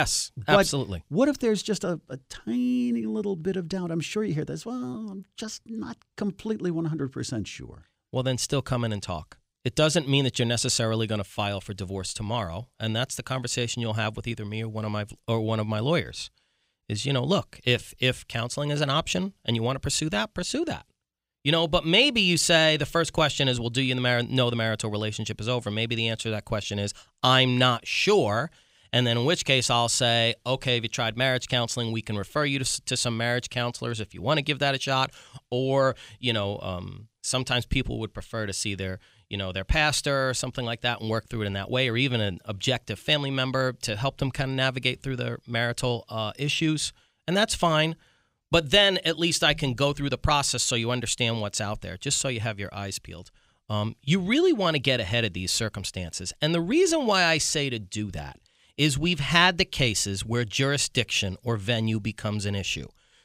absolutely. Like, what if there's just a, a tiny little bit of doubt? I'm sure you hear this. Well, I'm just not completely 100% sure. Well, then still come in and talk. It doesn't mean that you're necessarily going to file for divorce tomorrow, and that's the conversation you'll have with either me or one of my or one of my lawyers, is you know look if if counseling is an option and you want to pursue that pursue that, you know but maybe you say the first question is well, do you know the, mar- the marital relationship is over maybe the answer to that question is I'm not sure, and then in which case I'll say okay if you tried marriage counseling we can refer you to, to some marriage counselors if you want to give that a shot, or you know. Um, Sometimes people would prefer to see their you know their pastor or something like that and work through it in that way, or even an objective family member to help them kind of navigate through their marital uh, issues. And that's fine. But then at least I can go through the process so you understand what's out there, just so you have your eyes peeled. Um, you really want to get ahead of these circumstances. And the reason why I say to do that is we've had the cases where jurisdiction or venue becomes an issue.